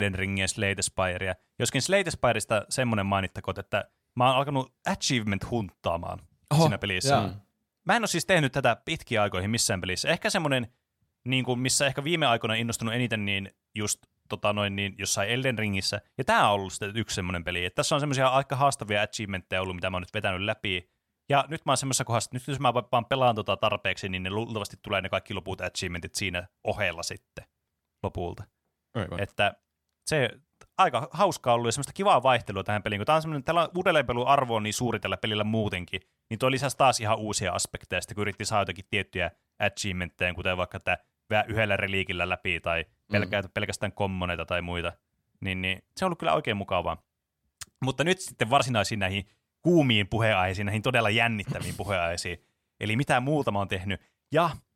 Ring ja Slate Spire. Joskin Slate Spireista semmoinen mainittakoon, että mä oon alkanut achievement hunttaamaan oh, siinä pelissä. Jaa. Mä en oo siis tehnyt tätä pitkiä aikoihin missään pelissä. Ehkä semmoinen, niin missä ehkä viime aikoina on innostunut eniten, niin just tota noin, niin jossain Elden Ringissä. Ja tämä on ollut yksi semmoinen peli. Et tässä on semmoisia aika haastavia achievementteja ollut, mitä mä oon nyt vetänyt läpi. Ja nyt mä oon semmoisessa kohdassa, että nyt jos mä vaan pelaan tota tarpeeksi, niin ne luultavasti tulee ne kaikki loput achievementit siinä ohella sitten lopulta. Eikon. Että se aika hauskaa ollut ja semmoista kivaa vaihtelua tähän peliin, kun tää on semmoinen, tällä uudelleenpelun on uudelleenpeluarvo niin suuri tällä pelillä muutenkin, niin toi lisäsi taas ihan uusia aspekteja, sitten kun yritti saada jotakin tiettyjä achievementteja, kuten vaikka tää vähän yhdellä reliikillä läpi tai pelkästään mm. kommoneita tai muita, niin, niin se on ollut kyllä oikein mukavaa. Mutta nyt sitten varsinaisiin näihin kuumiin puheaisiin, näihin todella jännittäviin puheaisiin. Eli mitä muuta mä on tehnyt. Ja